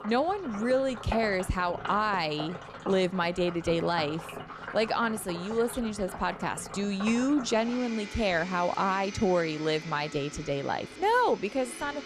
no one really cares how I live my day to day life. Like, honestly, you listening to this podcast, do you genuinely care how I, Tori, live my day to day life? No, because it's not